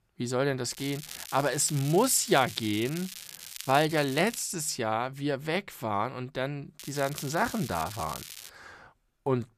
Wie soll denn das gehen? Aber es muss ja gehen, weil ja letztes Jahr wir weg waren und dann die ganzen Sachen da waren. Und